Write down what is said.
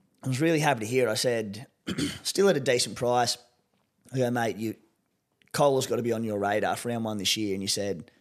I was really happy to hear. It. I said, "Still at a decent price." I go, mate. You, cola's got to be on your radar for round one this year. And you said,